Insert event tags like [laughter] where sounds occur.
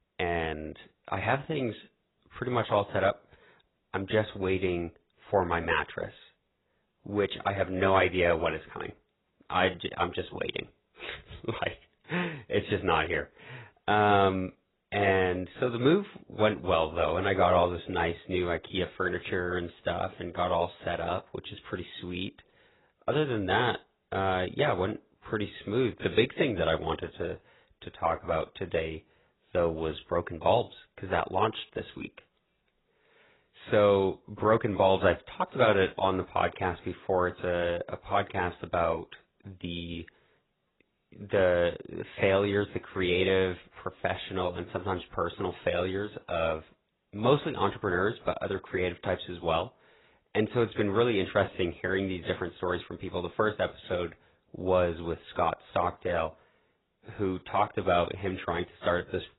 and I have things pretty much all set up. I'm just waiting for my mattress, which I have no idea when it's coming. I j- I'm just waiting. [laughs] like, it's just not here. Um,. And so the move went well, though, and I got all this nice new IKEA furniture and stuff and got all set up, which is pretty sweet. Other than that, uh, yeah, it went pretty smooth. The big thing that I wanted to, to talk about today, though, was Broken Bulbs because that launched this week. So, Broken Bulbs, I've talked about it on the podcast before. It's a, a podcast about the the failures, the creative, professional, and sometimes personal failures of mostly entrepreneurs, but other creative types as well. And so it's been really interesting hearing these different stories from people. The first episode was with Scott Stockdale, who talked about him trying to start this